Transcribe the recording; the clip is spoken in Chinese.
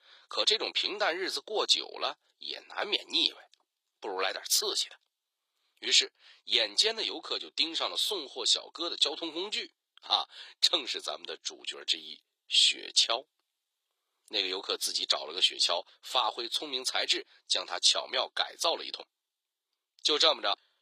可这种平淡日子过久了，也难免腻歪，不如来点刺激的。于是，眼尖的游客就盯上了送货小哥的交通工具啊，正是咱们的主角之一雪橇。那个游客自己找了个雪橇，发挥聪明才智，将它巧妙改造了一通。就这么着